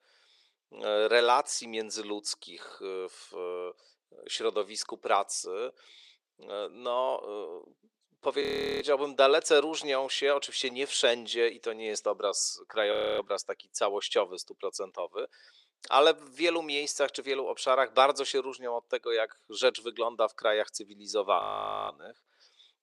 relacji międzyludzkich w środowisku pracy, no, powiedziałbym, dalece różnią się. Oczywiście nie wszędzie i to nie jest obraz, krajobraz taki całościowy, stuprocentowy ale w wielu miejscach czy wielu obszarach bardzo się różnią od tego, jak rzecz wygląda w krajach cywilizowanych,